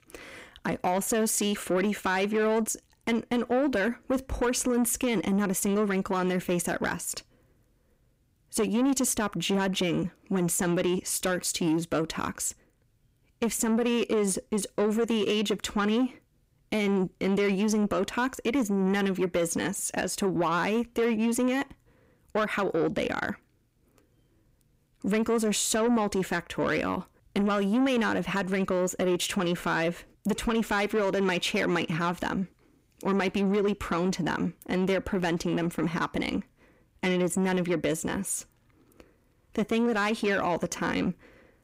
i also see forty five year olds and, and older with porcelain skin and not a single wrinkle on their face at rest. so you need to stop judging when somebody starts to use botox if somebody is is over the age of 20 and and they're using botox it is none of your business as to why they're using it or how old they are. Wrinkles are so multifactorial. And while you may not have had wrinkles at age 25, the 25 year old in my chair might have them or might be really prone to them, and they're preventing them from happening. And it is none of your business. The thing that I hear all the time